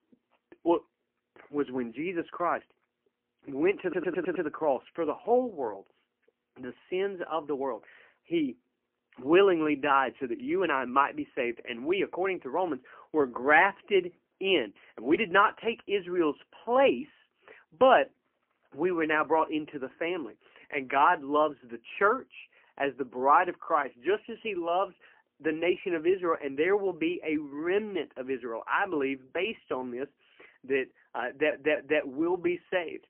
was when Jesus Christ went to the cross for the whole world, the sins of the world. He willingly died so that you and I might be saved and we according to Romans were grafted in and we did not take Israel's place but we were now brought into the family and God loves the church as the bride of Christ just as he loves the nation of Israel and there will be a remnant of Israel I believe based on this that uh, that will be saved